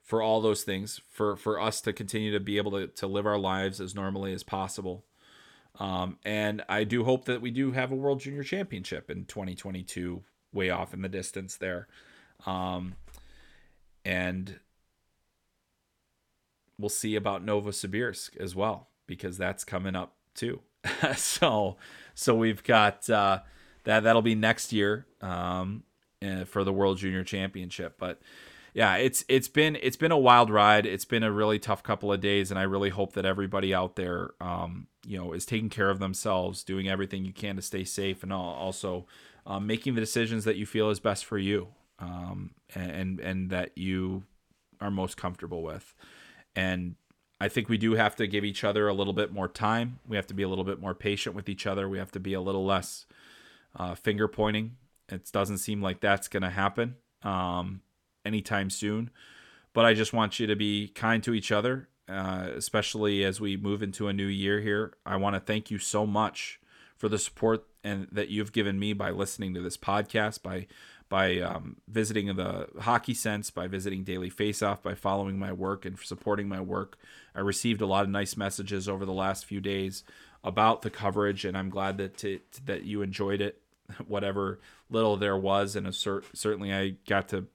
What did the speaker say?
for all those things for for us to continue to be able to to live our lives as normally as possible um and i do hope that we do have a world junior championship in 2022 way off in the distance there um and we'll see about Nova novosibirsk as well because that's coming up too so so we've got uh that will be next year, um, for the World Junior Championship. But, yeah, it's it's been it's been a wild ride. It's been a really tough couple of days, and I really hope that everybody out there, um, you know, is taking care of themselves, doing everything you can to stay safe, and also, uh, making the decisions that you feel is best for you, um, and and that you are most comfortable with. And I think we do have to give each other a little bit more time. We have to be a little bit more patient with each other. We have to be a little less uh, finger pointing—it doesn't seem like that's going to happen um, anytime soon. But I just want you to be kind to each other, uh, especially as we move into a new year. Here, I want to thank you so much for the support and that you've given me by listening to this podcast, by by um, visiting the Hockey Sense, by visiting Daily Faceoff, by following my work and supporting my work. I received a lot of nice messages over the last few days about the coverage, and I'm glad that t- t- that you enjoyed it. Whatever little there was. And a cert- certainly, I got to